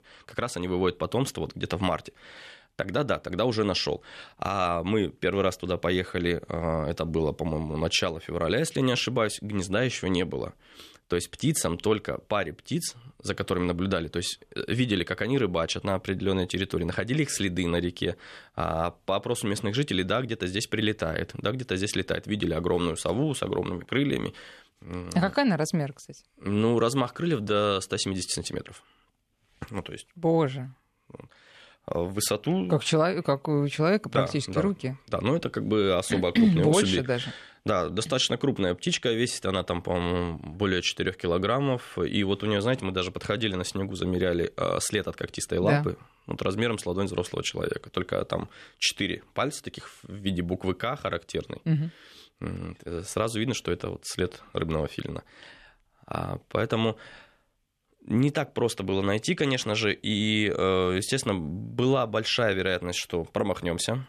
Как раз они выводят потомство, вот где-то в марте. Тогда да, тогда уже нашел. А мы первый раз туда поехали. А, это было, по-моему, начало февраля, если не ошибаюсь. Гнезда еще не было. То есть птицам только паре птиц, за которыми наблюдали, то есть видели, как они рыбачат на определенной территории, находили их следы на реке. А по опросу местных жителей, да, где-то здесь прилетает, да, где-то здесь летает. Видели огромную сову с огромными крыльями. А какая она размер, кстати? Ну, размах крыльев до 170 сантиметров. Ну, то есть... Боже! Высоту... Как у человека да, практически да, руки. Да, но это как бы особо крупная Больше особи. даже. Да, достаточно крупная птичка весит. Она там, по-моему, более 4 килограммов. И вот у нее знаете, мы даже подходили на снегу, замеряли след от когтистой да. лапы. Вот размером с ладонь взрослого человека. Только там 4 пальца таких в виде буквы «К» характерный. Угу. Сразу видно, что это вот след рыбного филина. Поэтому не так просто было найти, конечно же, и, естественно, была большая вероятность, что промахнемся,